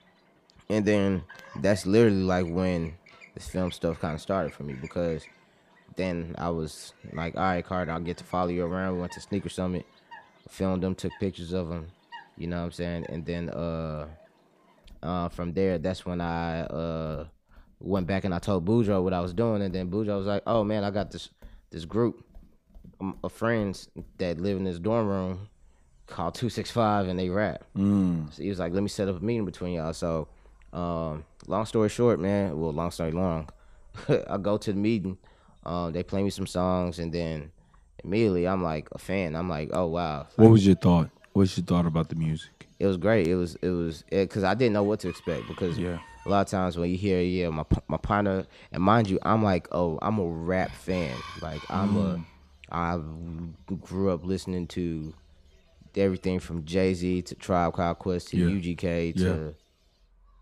And then that's literally like when this film stuff kind of started for me because then I was like, all right, Carter, I'll get to follow you around. We went to Sneaker Summit, filmed them, took pictures of them. You know what I'm saying and then uh uh from there that's when I uh went back and I told Bojo what I was doing and then Bujo was like oh man I got this this group of friends that live in this dorm room called 265 and they rap mm. so he was like let me set up a meeting between y'all so um long story short man well long story long I go to the meeting um they play me some songs and then immediately I'm like a fan I'm like oh wow like, what was your thought? What's your thought about the music? It was great. It was it was because I didn't know what to expect because yeah. a lot of times when you hear yeah my my partner and mind you I'm like oh I'm a rap fan like I'm mm. a I grew up listening to everything from Jay Z to Tribe Called Quest to yeah. UGK to yeah, to,